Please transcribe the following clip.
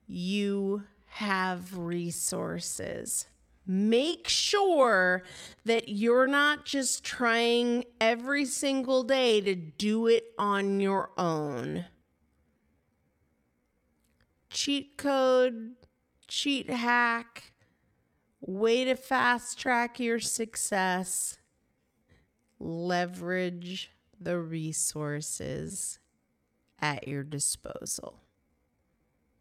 You have resources. Make sure that you're not just trying every single day to do it on your own. Cheat code, cheat hack, way to fast track your success. Leverage the resources at your disposal.